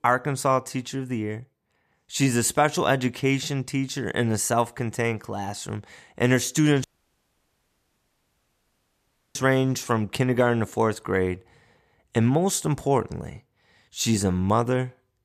Arkansas Teacher of the Year. She's a special education teacher in a self contained classroom, and her students range from kindergarten to fourth grade. And most importantly, she's a mother